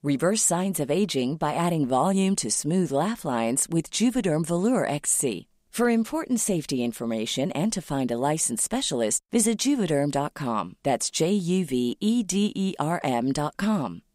Reverse signs of aging by adding volume to smooth laugh lines with Juvederm Volure XC. For important safety information and to find a licensed specialist, visit juvederm.com. That's J U V E D E R M.com